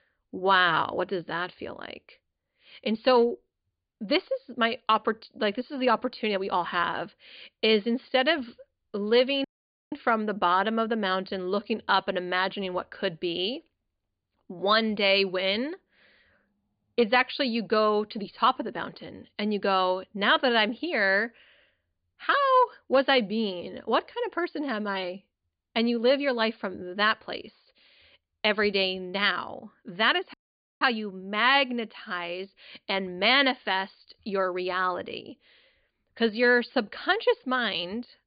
wow what does that feel like and so this is my oppor- like this is the opportunity that we all have is instead of living from the bottom of the mountain looking up and imagining what could be one day when it's actually you go to the top of the mountain and you go now that I'm here how was I being? What kind of person am I? And you live your life from that place every day now. That is how you magnetize and manifest your reality. Because your subconscious mind,